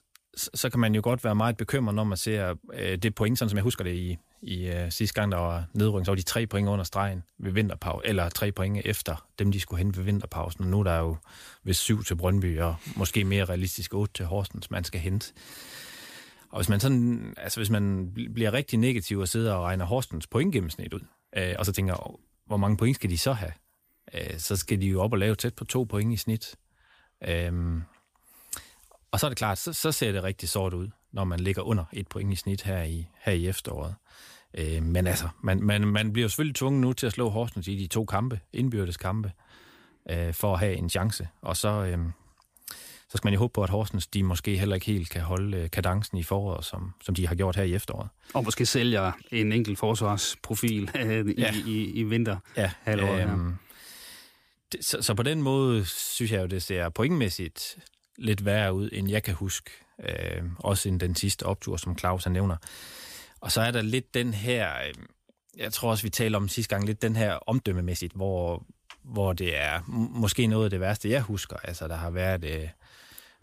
så, så kan man jo godt være meget bekymret, når man ser øh, det point, sådan som jeg husker det i, i øh, sidste gang, der var nedrykning, så var de tre point under stregen ved vinterpausen, eller tre point efter dem, de skulle hente ved vinterpausen. Og nu er der jo vist syv til Brøndby, og måske mere realistisk otte til Horsens, man skal hente. Og hvis man, sådan, altså, hvis man bliver rigtig negativ og sidder og regner Horsens pointgennemsnit ud, øh, og så tænker, hvor mange point skal de så have? så skal de jo op og lave tæt på to point i snit. Øhm, og så er det klart, så, så ser det rigtig sort ud, når man ligger under et point i snit her i, her i efteråret. Øhm, men altså, man, man, man, bliver jo selvfølgelig tvunget nu til at slå Horsens i de to kampe, indbyrdes kampe, øh, for at have en chance. Og så, øh, så, skal man jo håbe på, at Horsens de måske heller ikke helt kan holde kadancen i foråret, som, som de har gjort her i efteråret. Og måske sælger en enkelt forsvarsprofil i, ja. i, i, i vinter. Ja, halvår. Øhm, det, så, så på den måde synes jeg, jo det ser pointmæssigt lidt værre ud, end jeg kan huske. Øh, også inden den sidste optur, som Claus nævner. Og så er der lidt den her. Jeg tror også, vi talte om sidste gang. Lidt den her omdømmemæssigt, hvor hvor det er måske noget af det værste, jeg husker. Altså, der har været det. Øh,